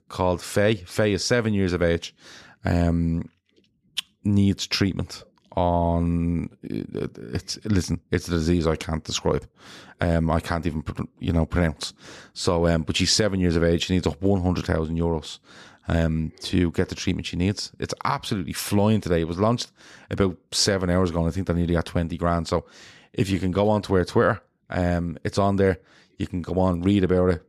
called Fay. Faye is seven years of age. Um, needs treatment. On, it's, listen, it's a disease I can't describe. Um, I can't even, you know, pronounce. So, um, but she's seven years of age. She needs 100,000 euros, um, to get the treatment she needs. It's absolutely flying today. It was launched about seven hours ago. And I think they nearly got 20 grand. So if you can go on to her Twitter, um, it's on there. You can go on, read about it.